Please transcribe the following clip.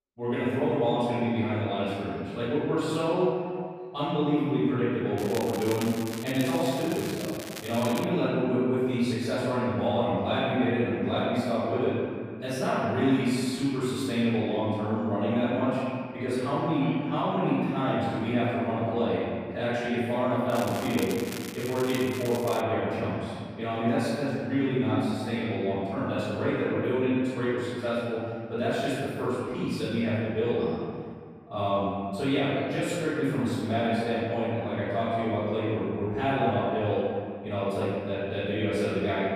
we're going to throw the ball and it's going to be behind the line of scrimmage. Like we're, we're so unbelievably predictable with what we're doing, and it's all stupid stuff, you know. Even like with, with the success running the ball, and I'm glad we did it, and I'm glad we stuck with it. That's not really super sustainable long term running that much because how many right. how many times do we have to run a play to actually get far enough down the field if we're getting four or five yard chunks? You know, I mean, that's that's really not sustainable long term. That's great that we're doing it. It's great we're successful, but that's just the first piece that we have to build on. Um, so yeah, just strictly from a schematic standpoint, like I talked to you about Clayton, we're we're paddling uphill. You know, it's like that that video I said of the guy